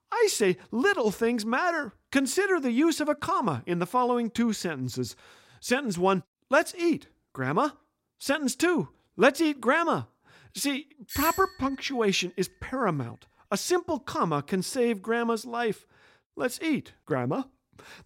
I say, little things matter. Consider the use of a comma in the following two sentences. Sentence one, let's eat, Grandma. Sentence two, let's eat, Grandma. See, proper punctuation is paramount. A simple comma can save Grandma's life. Let's eat, Grandma.